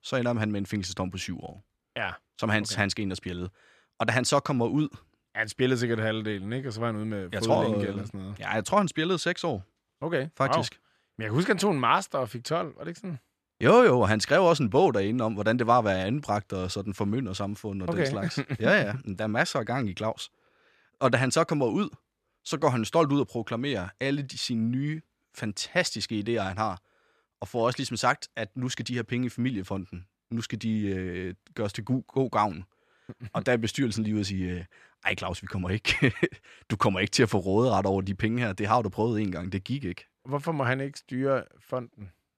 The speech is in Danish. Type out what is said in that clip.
så ender han med en fængselsdom på syv år. Ja. Som han, okay. han skal ind og spille. Og da han så kommer ud... Ja, han spillede sikkert halvdelen, ikke? Og så var han ude med fodring eller sådan noget. Ja, jeg tror, han spillede seks år. Okay, Faktisk. Wow. Men jeg kan huske, at han tog en master og fik 12, var det ikke sådan? Jo, jo, og han skrev også en bog derinde om, hvordan det var at være anbragt og sådan den formynder samfundet og, samfund og okay. den slags. Ja, ja, der er masser af gang i Klaus. Og da han så kommer ud, så går han stolt ud og proklamerer alle de sine nye, fantastiske idéer, han har. Og får også ligesom sagt, at nu skal de her penge i familiefonden. Nu skal de øh, gøres til go- god gavn og der er bestyrelsen lige ud og sige, ej Claus, vi kommer ikke. du kommer ikke til at få rådret over de penge her. Det har du prøvet en gang. Det gik ikke. Hvorfor må han ikke styre fonden?